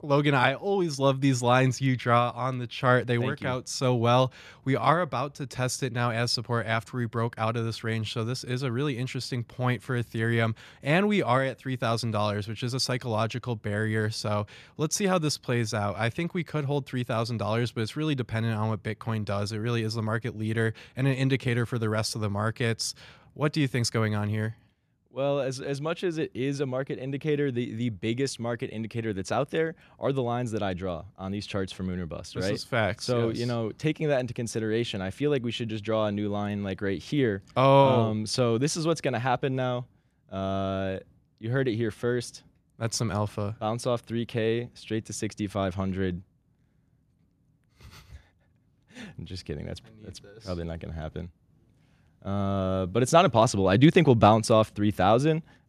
Logan. I always love these lines you draw on the chart. They Thank work you. out so well. We are about to test it now as support after we broke out of this range. So this is a really interesting point for Ethereum, and we are at three thousand dollars, which is a psychological barrier. So let's see how this plays out. I think we could hold three thousand dollars, but it's really dependent on what Bitcoin does. It really is the market leader and an indicator for the rest of the markets. What do you think's going on here? Well, as as much as it is a market indicator, the, the biggest market indicator that's out there are the lines that I draw on these charts for Moonerbus, right? This facts. So, yes. you know, taking that into consideration, I feel like we should just draw a new line like right here. Oh. Um, so, this is what's going to happen now. Uh, you heard it here first. That's some alpha. Bounce off 3K straight to 6,500. I'm just kidding. That's, that's probably not going to happen. Uh, but it's not impossible. I do think we'll bounce off 3,000.